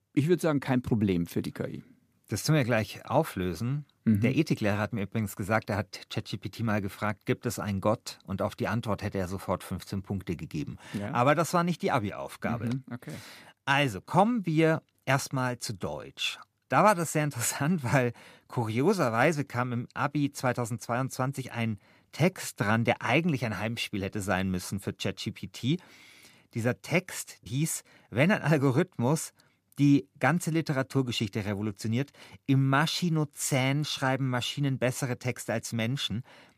Ich würde sagen, kein Problem für die KI. Das tun wir gleich auflösen. Der Ethiklehrer hat mir übrigens gesagt, er hat ChatGPT mal gefragt, gibt es einen Gott? Und auf die Antwort hätte er sofort 15 Punkte gegeben. Ja. Aber das war nicht die ABI-Aufgabe. Okay. Also, kommen wir erstmal zu Deutsch. Da war das sehr interessant, weil kurioserweise kam im ABI 2022 ein Text dran, der eigentlich ein Heimspiel hätte sein müssen für ChatGPT. Dieser Text hieß, wenn ein Algorithmus die ganze literaturgeschichte revolutioniert im maschinozän schreiben maschinen bessere texte als menschen